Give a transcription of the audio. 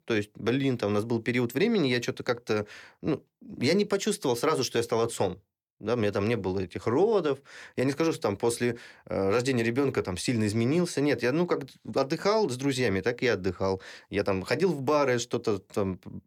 То есть, блин, там у нас был период времени, я что-то как-то... Ну, я не почувствовал сразу, что я стал отцом. Да, у меня там не было этих родов. Я не скажу, что там после рождения ребенка там сильно изменился. Нет, я ну, как отдыхал с друзьями, так и отдыхал. Я там ходил в бары, что-то там